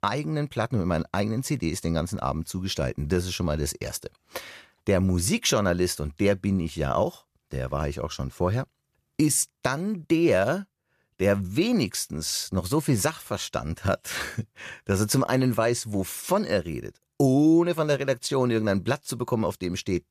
eigenen Platten, mit meinen eigenen CDs, den ganzen Abend zu gestalten. Das ist schon mal das Erste. Der Musikjournalist, und der bin ich ja auch, der war ich auch schon vorher, ist dann der, der wenigstens noch so viel Sachverstand hat, dass er zum einen weiß, wovon er redet, ohne von der Redaktion irgendein Blatt zu bekommen, auf dem steht,